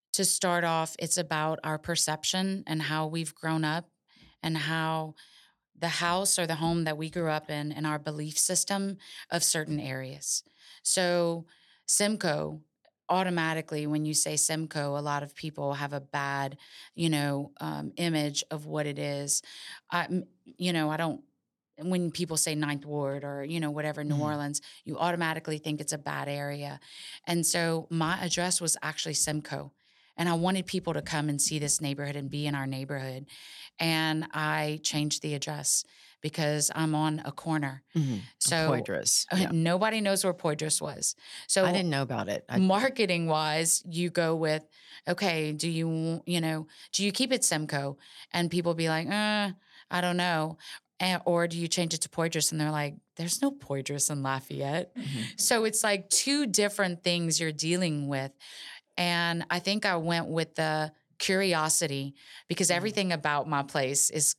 to start off it's about our perception and how we've grown up and how the house or the home that we grew up in, and our belief system of certain areas. So, Simcoe automatically, when you say Simcoe, a lot of people have a bad, you know, um, image of what it is. I, you know, I don't. When people say Ninth Ward or you know whatever New mm-hmm. Orleans, you automatically think it's a bad area, and so my address was actually Simcoe and i wanted people to come and see this neighborhood and be in our neighborhood and i changed the address because i'm on a corner mm-hmm. so Poitras, yeah. nobody knows where Poitras was so i didn't know about it marketing wise you go with okay do you you know do you keep it semco and people be like eh, i don't know and, or do you change it to Poitras? and they're like there's no Poydras in lafayette mm-hmm. so it's like two different things you're dealing with and i think i went with the curiosity because everything about my place is